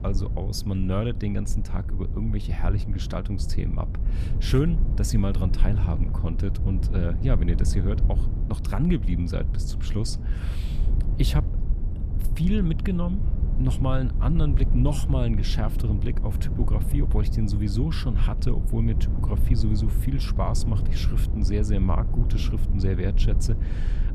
also aus. Man nerdet den ganzen Tag über irgendwelche herrlichen Gestaltungsthemen ab. Schön, dass ihr mal dran teilhaben konntet und äh, ja, wenn ihr das hier hört, auch noch dran geblieben seid bis zum Schluss. Ich habe viel mitgenommen. Nochmal einen anderen Blick, nochmal einen geschärfteren Blick auf Typografie, obwohl ich den sowieso schon hatte, obwohl mir Typografie sowieso viel Spaß macht. Ich schriften sehr, sehr mag, gute Schriften sehr wertschätze.